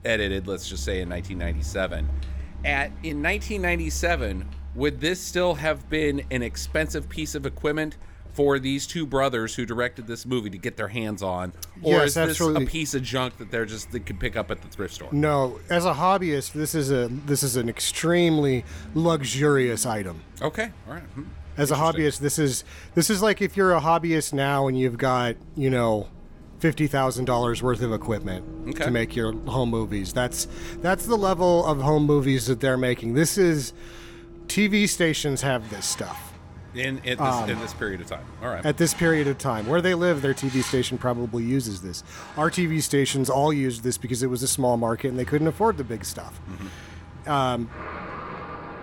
edited, let's just say, in 1997. At In 1997, would this still have been an expensive piece of equipment? for these two brothers who directed this movie to get their hands on or yes, is this absolutely. a piece of junk that they're just they could pick up at the thrift store no as a hobbyist this is a this is an extremely luxurious item okay all right hmm. as a hobbyist this is this is like if you're a hobbyist now and you've got you know $50000 worth of equipment okay. to make your home movies that's that's the level of home movies that they're making this is tv stations have this stuff in at this, um, in this period of time, all right. At this period of time, where they live, their TV station probably uses this. Our TV stations all used this because it was a small market and they couldn't afford the big stuff. Mm-hmm.